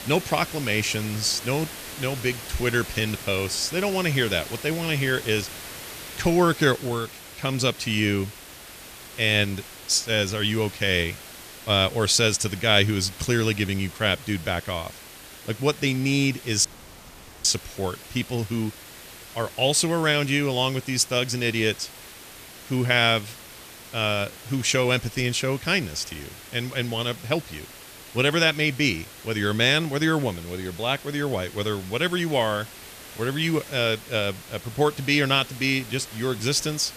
no proclamations, no, no big Twitter pinned posts. They don't want to hear that what they want to hear is. Co-worker at work comes up to you and says, "Are you okay?" Uh, or says to the guy who is clearly giving you crap, "Dude, back off." Like what they need is support. People who are also around you, along with these thugs and idiots, who have, uh, who show empathy and show kindness to you, and and want to help you, whatever that may be. Whether you're a man, whether you're a woman, whether you're black, whether you're white, whether whatever you are. Whatever you uh, uh, purport to be or not to be, just your existence,